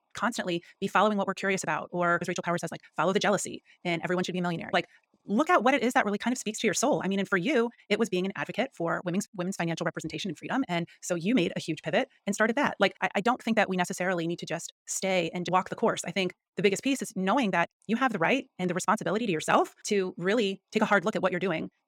Constantly be following what we're curious about, or as Rachel Power says, like follow the jealousy, and everyone should be a millionaire. Like look at what it is that really kind of speaks to your soul. I mean, and for you, it was being an advocate for women's women's financial representation and freedom, and so you made a huge pivot and started that. Like I, I don't think that we necessarily need to just stay and just walk the course. I think the biggest piece is knowing that. You have the right and the responsibility to yourself to really take a hard look at what you're doing.